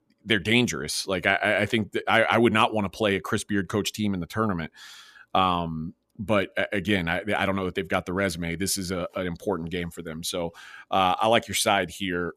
they're dangerous like i i think that i, I would not want to play a chris beard coach team in the tournament um but again i i don't know that they've got the resume this is a an important game for them so uh i like your side here